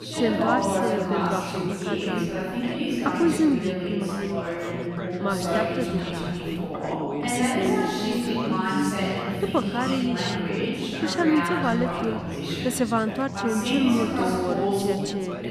Se întoarse pentru a privi cadranul, apoi zâmbi gândind: Mă așteaptă deja, o să se enerveze. După care ieși, își anunță valetul că se va întoarce în cel mult o oră, ceea ce